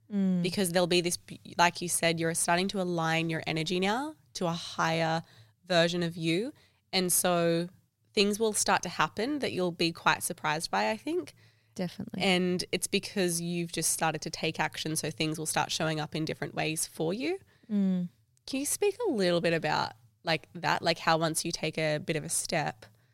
mm. because there'll be this. Like you said, you're starting to align your energy now to a higher version of you. And so things will start to happen that you'll be quite surprised by, I think. Definitely. And it's because you've just started to take action. So things will start showing up in different ways for you. Mm. Can you speak a little bit about like that? Like how once you take a bit of a step,